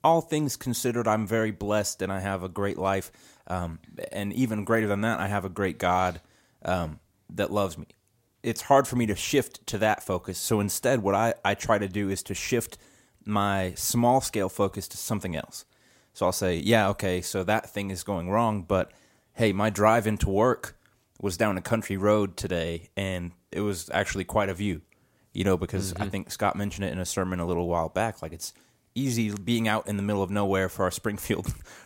all things considered, I'm very blessed and I have a great life. Um, and even greater than that, I have a great God um, that loves me. It's hard for me to shift to that focus. So instead, what I, I try to do is to shift my small scale focus to something else. So I'll say, yeah, okay, so that thing is going wrong, but hey, my drive into work was down a country road today, and it was actually quite a view, you know, because mm-hmm. I think Scott mentioned it in a sermon a little while back. Like it's, Easy being out in the middle of nowhere for our Springfield